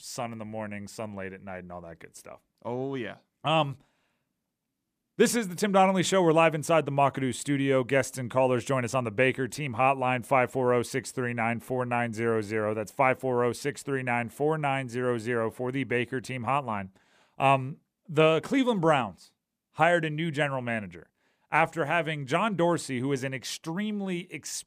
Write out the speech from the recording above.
sun in the morning, sun late at night, and all that good stuff. Oh yeah. Um this is the tim donnelly show we're live inside the mockadoo studio guests and callers join us on the baker team hotline 540-639-4900 that's 540-639-4900 for the baker team hotline um, the cleveland browns hired a new general manager after having john dorsey who is an extremely